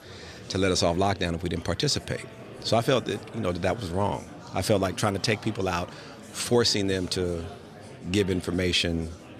to let us off lockdown if we didn't participate. So I felt that, you know, that that was wrong. I felt like trying to take people out, forcing them to give information